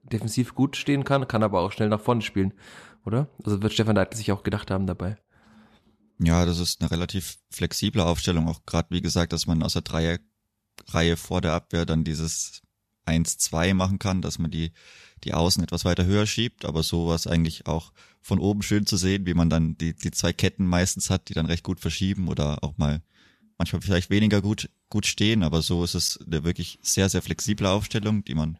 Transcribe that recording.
defensiv gut stehen kann, kann aber auch schnell nach vorne spielen. Oder? Also wird Stefan Leitlin sich auch gedacht haben dabei. Ja, das ist eine relativ flexible Aufstellung. Auch gerade, wie gesagt, dass man aus der Dreierreihe vor der Abwehr dann dieses 1-2 machen kann, dass man die, die Außen etwas weiter höher schiebt. Aber so war eigentlich auch von oben schön zu sehen, wie man dann die, die zwei Ketten meistens hat, die dann recht gut verschieben oder auch mal manchmal vielleicht weniger gut, gut stehen. Aber so ist es eine wirklich sehr, sehr flexible Aufstellung, die man